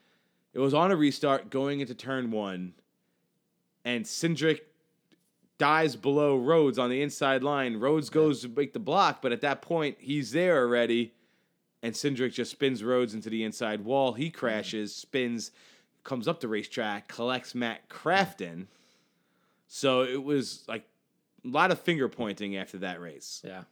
It was on a restart going into turn one. And Sindrick. Dies below Rhodes on the inside line. Rhodes yeah. goes to make the block, but at that point he's there already, and cindric just spins Rhodes into the inside wall. He crashes, yeah. spins, comes up the racetrack, collects Matt Crafton. Yeah. So it was like a lot of finger pointing after that race. Yeah,